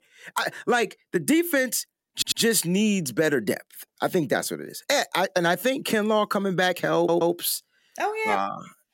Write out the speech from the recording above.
I, like the defense just needs better depth. I think that's what it is. And I, and I think Ken Law coming back helps. Oh